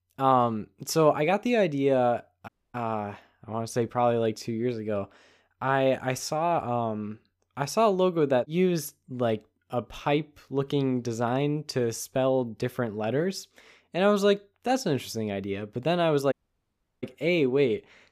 um so i got the idea uh i want to say probably like 2 years ago i i saw um i saw a logo that used like a pipe looking design to spell different letters and i was like that's an interesting idea, but then I was like, "Hey, wait,